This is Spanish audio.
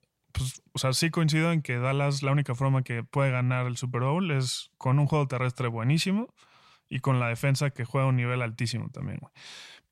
pues, o sea sí coincido en que Dallas la única forma que puede ganar el Super Bowl es con un juego terrestre buenísimo y con la defensa que juega a un nivel altísimo también